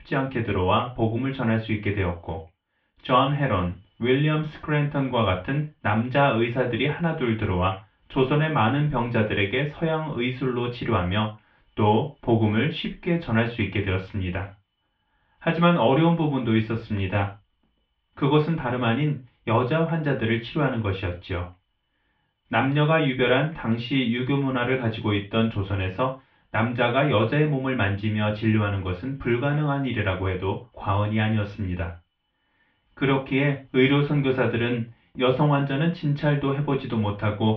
않게 들어와 복음을 전할 수 있게 되었고 존헤론 윌리엄 스크랜턴과 같은 남자 의사들이 하나둘 들어와 조선의 많은 병자들에게 서양의술로 치료하며 또 복음을 쉽게 전할 수 있게 되었습니다. 하지만 어려운 부분도 있었습니다. 그것은 다름 아닌 여자 환자들을 치료하는 것이었지요. 남녀가 유별한 당시 유교문화를 가지고 있던 조선에서 남자가 여자의 몸을 만지며 진료하는 것은 불가능한 일이라고 해도 과언이 아니었습니다. 그렇기에 의료 선교사들은 여성 환자는 진찰도 해보지도 못하고